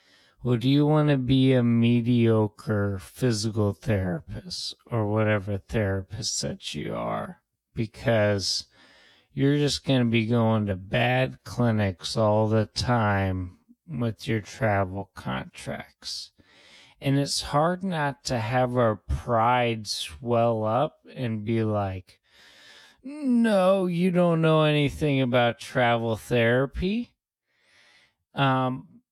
Well, do you want to be a mediocre physical therapist or whatever therapist that you are? Because you're just going to be going to bad clinics all the time with your travel contracts. And it's hard not to have our pride swell up and be like, No, you don't know anything about travel therapy. Um,